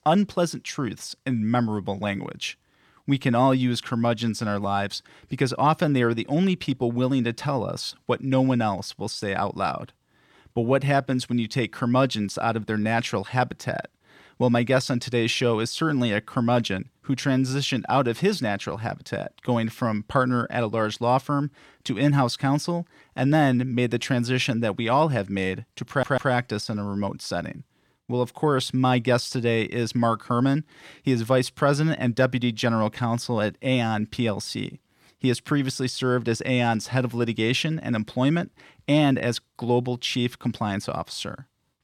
unpleasant truths in memorable language. We can all use curmudgeons in our lives because often they are the only people willing to tell us what no one else will say out loud. But well, what happens when you take curmudgeons out of their natural habitat? Well, my guest on today's show is certainly a curmudgeon who transitioned out of his natural habitat, going from partner at a large law firm to in house counsel, and then made the transition that we all have made to practice in a remote setting. Well, of course, my guest today is Mark Herman, he is vice president and deputy general counsel at Aon PLC. He has previously served as Aon's head of litigation and employment and as global chief compliance officer.